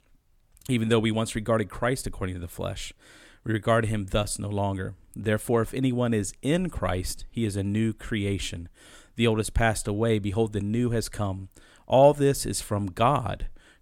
even though we once regarded Christ according to the flesh, we regard him thus no longer. Therefore, if anyone is in Christ, he is a new creation. The old has passed away. Behold, the new has come. All this is from God,